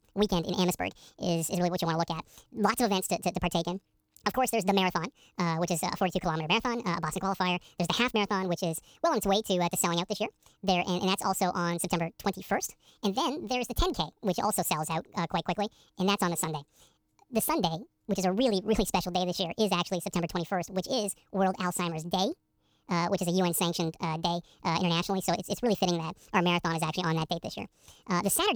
weekend in Amherstburg, is, is really what you want to look at. Lots of events to, to, to partake in. Of course, there's the marathon. Uh, which is a 42 kilometer marathon, uh, a Boston qualifier. There's the half marathon, which is well on its way to, uh, to selling out this year. There, and, and that's also on September 21st. And then there's the 10K, which also sells out uh, quite quickly. And that's on the Sunday. The Sunday, which is a really, really special day this year, is actually September 21st, which is World Alzheimer's Day. Uh, which is a UN-sanctioned uh, day uh, internationally, so it's it's really fitting that our marathon is actually on that date this year. Uh, the